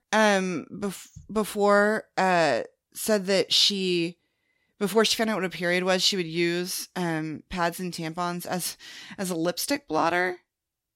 um bef- before uh said that she before she found out what a period was she would use um pads and tampons as as a lipstick blotter